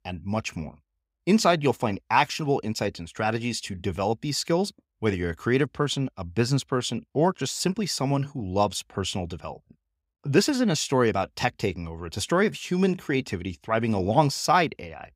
and much more. Inside, you'll find actionable insights and strategies to develop these skills, whether you're a creative person, a business person, or just simply someone who loves personal development. This isn't a story about tech taking over. It's a story of human creativity thriving alongside AI.